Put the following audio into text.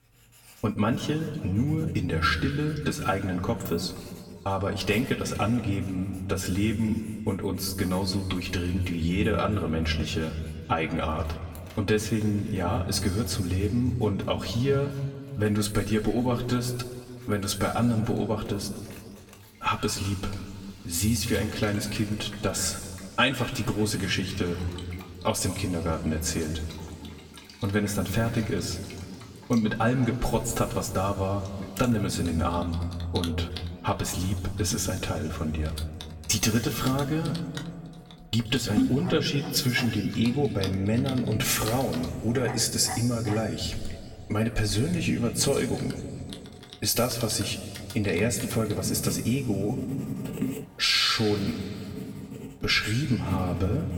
und manche nur in der Stille des eigenen Kopfes. Aber ich denke, das Angeben das Leben und uns genauso durchdringt wie jede andere menschliche Eigenart. Und deswegen, ja, es gehört zum Leben. Und auch hier, wenn du es bei dir beobachtest, wenn du es bei anderen beobachtest, hab es lieb. Sieh es wie ein kleines Kind, das einfach die große Geschichte aus dem Kindergarten erzählt. Und wenn es dann fertig ist und mit allem geprotzt hat, was da war, dann nimm es in den Arm und hab es lieb. Es ist ein Teil von dir. Die dritte Frage: Gibt es einen Unterschied zwischen dem Ego bei Männern und Frauen oder ist es immer gleich? Meine persönliche Überzeugung ist das, was ich in der ersten Folge, Was ist das Ego, schon beschrieben habe.